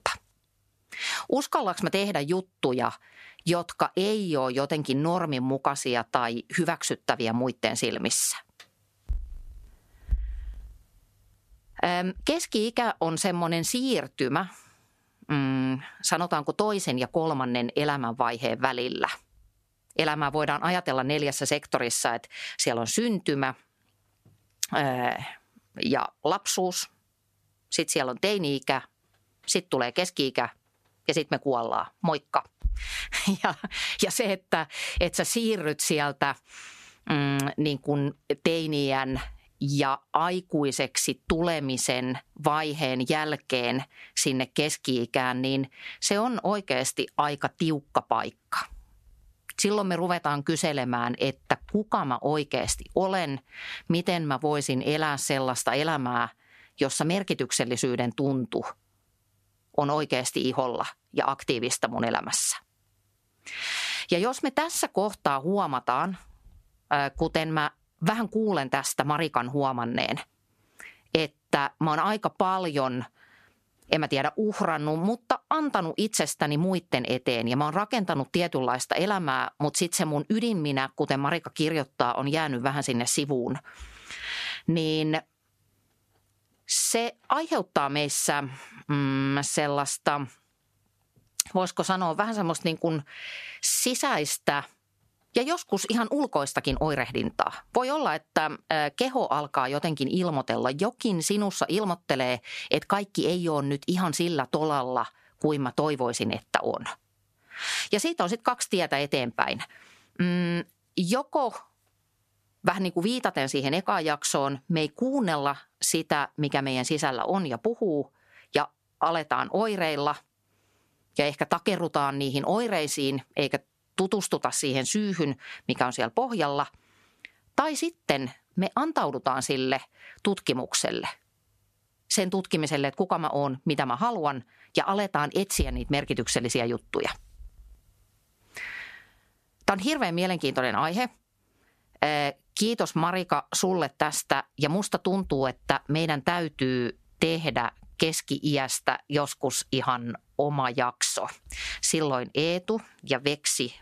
Uskallaanko tehdä juttuja, jotka ei ole jotenkin normin mukaisia tai hyväksyttäviä muiden silmissä? Keski-ikä on semmoinen siirtymä, sanotaanko toisen ja kolmannen elämänvaiheen välillä. Elämää voidaan ajatella neljässä sektorissa, että siellä on syntymä, ja lapsuus, sitten siellä on teini-ikä, sitten tulee keski-ikä ja sitten me kuollaan. Moikka! Ja, ja se, että, että sä siirryt sieltä niin teini ja aikuiseksi tulemisen vaiheen jälkeen sinne keski-ikään, niin se on oikeasti aika tiukka paikka. Silloin me ruvetaan kyselemään, että kuka mä oikeasti olen miten mä voisin elää sellaista elämää, jossa merkityksellisyyden tuntu on oikeasti iholla ja aktiivista mun elämässä. Ja jos me tässä kohtaa huomataan, kuten mä vähän kuulen tästä Marikan huomanneen, että mä oon aika paljon, en mä tiedä uhrannut, mutta antanut itsestäni muiden eteen ja mä oon rakentanut tietynlaista elämää, mutta sitten se mun ydinminä, kuten Marika kirjoittaa, on jäänyt vähän sinne sivuun, niin se aiheuttaa meissä mm, sellaista, voisiko sanoa vähän semmoista niin kuin sisäistä ja joskus ihan ulkoistakin oirehdintaa. Voi olla, että keho alkaa jotenkin ilmoitella, jokin sinussa ilmoittelee, että kaikki ei ole nyt ihan sillä tolalla, kuin mä toivoisin, että on. Ja siitä on sitten kaksi tietä eteenpäin. Mm, joko vähän niin kuin viitaten siihen ekaan jaksoon, me ei kuunnella sitä, mikä meidän sisällä on ja puhuu ja aletaan oireilla ja ehkä takerrutaan niihin oireisiin eikä tutustuta siihen syyhyn, mikä on siellä pohjalla. Tai sitten me antaudutaan sille tutkimukselle, sen tutkimiselle, että kuka mä oon, mitä mä haluan ja aletaan etsiä niitä merkityksellisiä juttuja. Tämä on hirveän mielenkiintoinen aihe. Kiitos Marika sulle tästä ja musta tuntuu että meidän täytyy tehdä keski-iästä joskus ihan oma jakso. Silloin eetu ja veksi